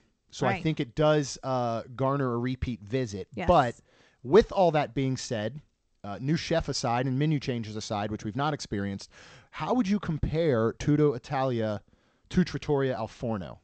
so right. i think it does uh, garner a repeat visit yes. but with all that being said uh, new chef aside and menu changes aside, which we've not experienced, how would you compare Tutto Italia to Trattoria Forno?